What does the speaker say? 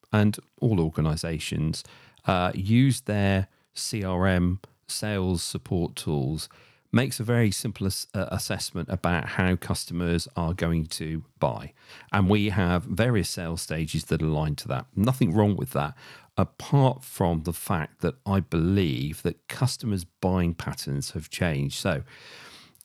and all organizations uh, use their crm sales support tools makes a very simple as, uh, assessment about how customers are going to buy and we have various sales stages that align to that nothing wrong with that apart from the fact that i believe that customers buying patterns have changed so